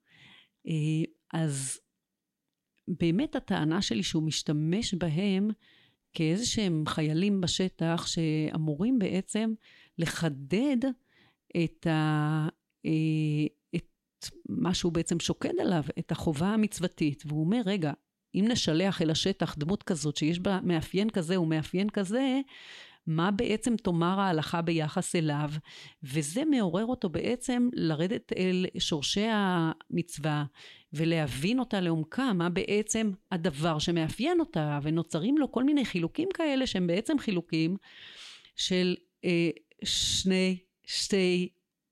אז באמת הטענה שלי שהוא משתמש בהם כאיזה שהם חיילים בשטח שאמורים בעצם לחדד את, ה... את מה שהוא בעצם שוקד עליו, את החובה המצוותית. והוא אומר, רגע, אם נשלח אל השטח דמות כזאת שיש בה מאפיין כזה ומאפיין כזה, מה בעצם תאמר ההלכה ביחס אליו, וזה מעורר אותו בעצם לרדת אל שורשי המצווה ולהבין אותה לעומקה, מה בעצם הדבר שמאפיין אותה ונוצרים לו כל מיני חילוקים כאלה שהם בעצם חילוקים של שני, שתי...